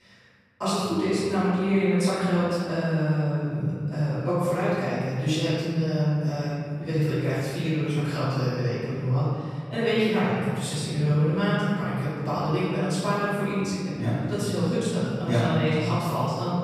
als het goed is, namelijk leer je met zakgeld uh, uh, ook vooruitkijken. Dus je hebt een, uh, uh, weet ik veel, je krijgt vier euro zakgeld in de week of noem wat. En dan weet je, nou ja, ik heb dus 16 euro in de maand. Dan kan ik bepaalde dingen, ben aan het sparen voor iets. Ik, ja. Dat is heel gunstig. En als er ja. dan ineens een gat valt, dan